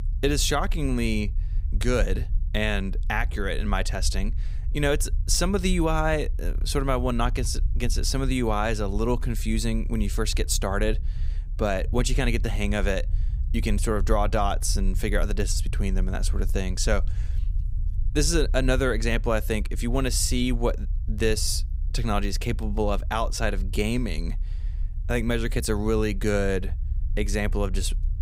it is shockingly good and accurate in my testing. You know, it's some of the UI, sort of my one well, knock against it. Some of the UI is a little confusing when you first get started, but once you kind of get the hang of it, you can sort of draw dots and figure out the distance between them and that sort of thing. So, this is a, another example, I think. If you want to see what this technology is capable of outside of gaming, I think Measure Kit's a really good example of just